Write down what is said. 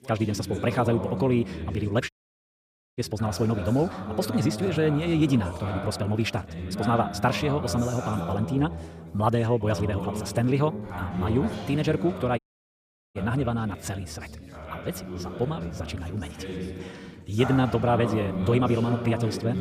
Každý deň sa spolu prechádzajú po okolí, aby Liv lepšie spoznala svoj nový domov a postupne zistuje, že nie je jediná, ktoré by prospel nový štart spoznáva staršieho osamelého pána Valentína, mladého bojazlivého chlapca Stanleyho a Maju, tínedžerku, ktorá je nahnevaná na celý svet. A veci sa pomaly začínajú meniť. Jedna dobrá vec je dojímavý román o priateľstve